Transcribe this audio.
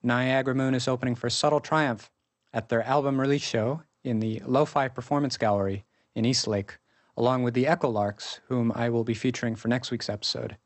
Niagara Moon is opening for Subtle Triumph at their album release show in the Lo-Fi Performance Gallery in Eastlake. Along with the Echo Larks, whom I will be featuring for next week's episode.